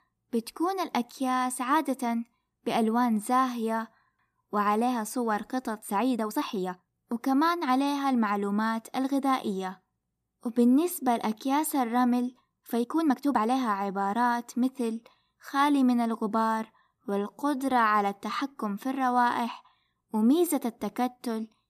بتكون الاكياس عادة بألوان زاهية وعليها صور قطط سعيدة وصحية وكمان عليها المعلومات الغذائية وبالنسبة لاكياس الرمل فيكون مكتوب عليها عبارات مثل خالي من الغبار والقدرة على التحكم في الروائح وميزة التكتل